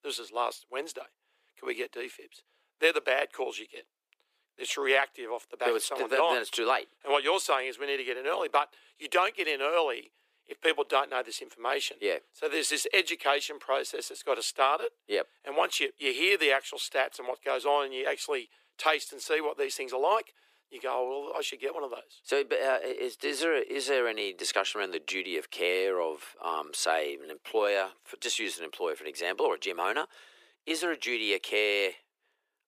is last Wednesday. Can we get DFIBs? They're the bad calls you get. It's reactive off the bat. Of someone then, then it's too late. And what you're saying is we need to get in early. But you don't get in early if people don't know this information. Yeah. So there's this education process that's got to start it. Yep. And once you you hear the actual stats and what goes on, and you actually taste and see what these things are like. You go oh, well. I should get one of those. So, uh, is, is there a, is there any discussion around the duty of care of, um, say, an employer? For, just use an employer for an example or a gym owner. Is there a duty of care?